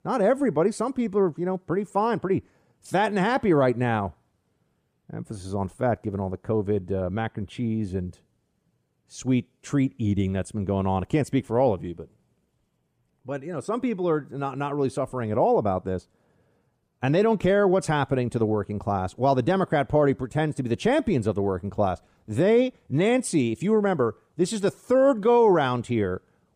Not everybody. Some people are, you know, pretty fine, pretty fat and happy right now. Emphasis on fat, given all the covid uh, mac and cheese and sweet treat eating that's been going on. I can't speak for all of you, but. But, you know, some people are not, not really suffering at all about this. And they don't care what's happening to the working class. While the Democrat Party pretends to be the champions of the working class, they, Nancy, if you remember, this is the third go around here